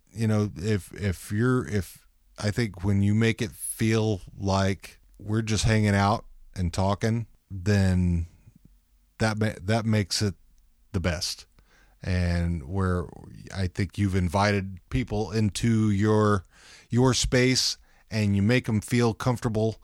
you know if if you're if i think when you make it feel like we're just hanging out and talking then that that makes it the best and where i think you've invited people into your your space and you make them feel comfortable